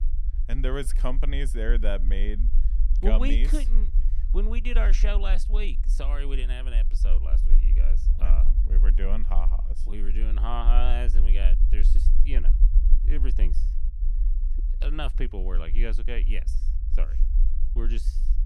And there was companies there that made. Gummies. Well, we couldn't when we did our show last week. Sorry, we didn't have an episode last week, you guys. Uh, we were doing ha-has. We were doing ha-has, and we got there's just you know, everything's enough. People were like, "You guys okay?" Yes sorry we're just